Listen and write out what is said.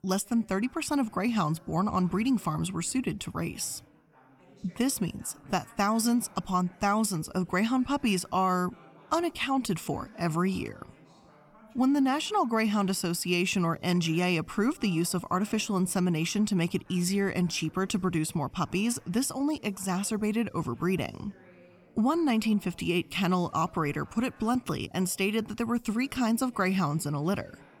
less than 30% of greyhounds born on breeding farms were suited to race. This means that thousands upon thousands of greyhound puppies are unaccounted for every year. When the National Greyhound Association, or NGA, approved the use of artificial insemination to make it easier and cheaper to produce more puppies, this only exacerbated overbreeding. One 1958 kennel operator put it bluntly and stated that there were three kinds of greyhounds in a litter